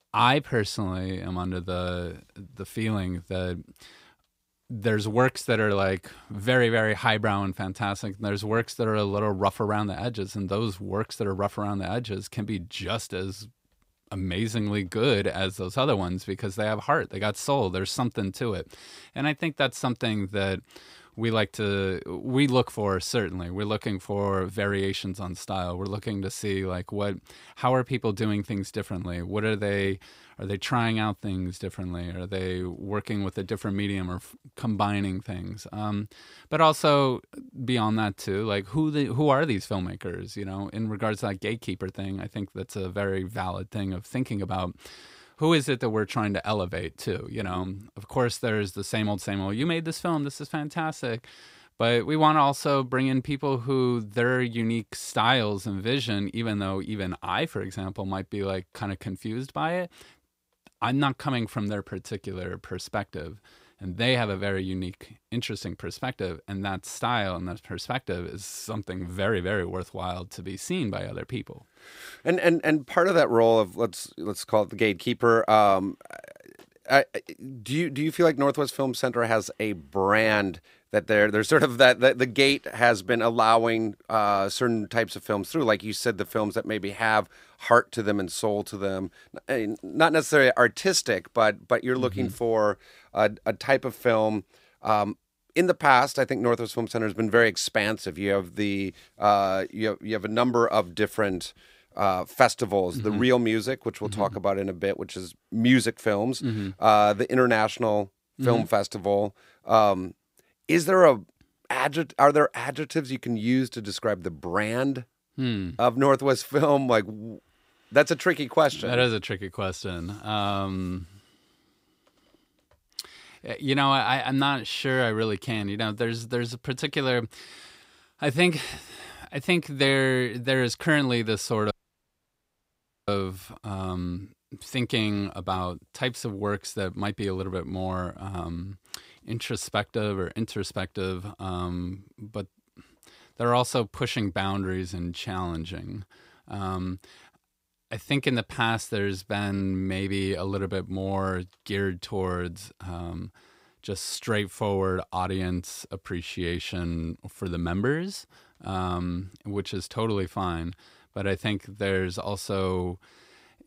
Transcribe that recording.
I personally am under the the feeling that there's works that are like very, very highbrow and fantastic, and there's works that are a little rough around the edges, and those works that are rough around the edges can be just as amazingly good as those other ones because they have heart, they got soul, there's something to it. And I think that's something that we like to we look for certainly we 're looking for variations on style we 're looking to see like what how are people doing things differently what are they are they trying out things differently are they working with a different medium or f- combining things um, but also beyond that too like who the, who are these filmmakers you know in regards to that gatekeeper thing I think that 's a very valid thing of thinking about. Who is it that we're trying to elevate to? You know, of course there's the same old, same old, you made this film, this is fantastic. But we want to also bring in people who their unique styles and vision, even though even I, for example, might be like kind of confused by it. I'm not coming from their particular perspective and they have a very unique interesting perspective and that style and that perspective is something very very worthwhile to be seen by other people and and and part of that role of let's let's call it the gatekeeper um I, I, do you do you feel like Northwest Film Center has a brand that they're they sort of that, that the gate has been allowing uh certain types of films through like you said the films that maybe have heart to them and soul to them not necessarily artistic but but you're looking mm-hmm. for a type of film, um, in the past, I think Northwest Film Center has been very expansive. You have the uh, you have, you have a number of different uh, festivals, mm-hmm. the Real Music, which we'll mm-hmm. talk about in a bit, which is music films, mm-hmm. uh, the International Film mm-hmm. Festival. Um, is there a Are there adjectives you can use to describe the brand hmm. of Northwest Film? Like, that's a tricky question. That is a tricky question. Um you know i I'm not sure I really can you know there's there's a particular I think I think there there is currently this sort of um, thinking about types of works that might be a little bit more um, introspective or introspective um, but they're also pushing boundaries and challenging um, I think in the past there's been maybe a little bit more geared towards um, just straightforward audience appreciation for the members, um, which is totally fine. But I think there's also,